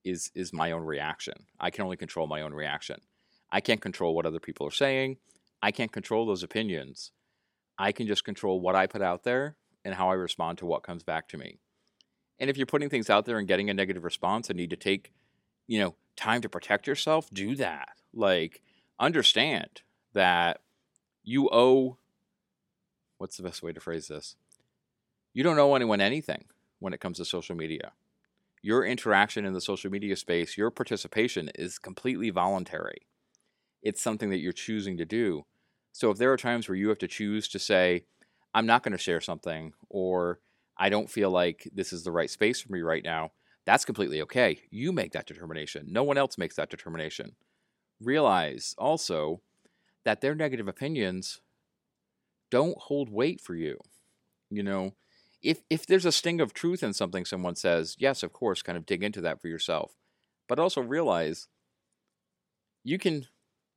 is is my own reaction. I can only control my own reaction. I can't control what other people are saying. I can't control those opinions. I can just control what I put out there and how I respond to what comes back to me. And if you're putting things out there and getting a negative response and need to take, you know, time to protect yourself, do that. Like understand that. You owe, what's the best way to phrase this? You don't owe anyone anything when it comes to social media. Your interaction in the social media space, your participation is completely voluntary. It's something that you're choosing to do. So if there are times where you have to choose to say, I'm not going to share something, or I don't feel like this is the right space for me right now, that's completely okay. You make that determination. No one else makes that determination. Realize also that their negative opinions don't hold weight for you you know if if there's a sting of truth in something someone says yes of course kind of dig into that for yourself but also realize you can